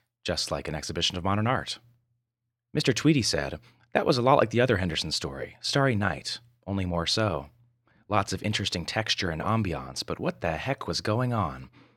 just like an exhibition of modern art. Mr. Tweedy said, "That was a lot like the other Henderson story, Starry Night, only more so. Lots of interesting texture and ambiance, but what the heck was going on?